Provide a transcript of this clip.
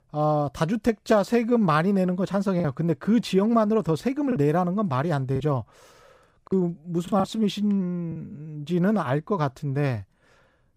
아, 어, 다주택자 세금 많이 내는 거 찬성해요. 근데 그 지역만으로 더 세금을 내라는 건 말이 안 되죠. 그 무슨 말씀이신지는 알것 같은데